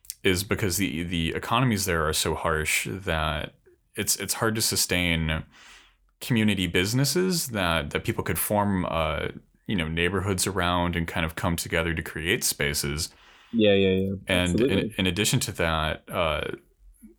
is because the the economies there are so harsh that it's it's hard to sustain community businesses that that people could form uh you know neighborhoods around and kind of come together to create spaces. Yeah, yeah, yeah. And in, in addition to that, uh